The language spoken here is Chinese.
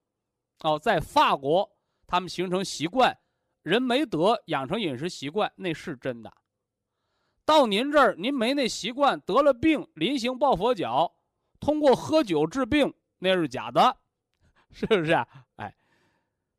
？哦，在法国他们形成习惯。人没得养成饮食习惯，那是真的。到您这儿，您没那习惯，得了病临行抱佛脚，通过喝酒治病，那是假的，是不是啊？哎，